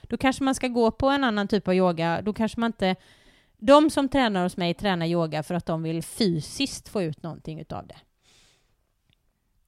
Då kanske man ska gå på en annan typ av yoga. Då kanske man inte... De som tränar hos mig tränar yoga för att de vill fysiskt få ut någonting av det.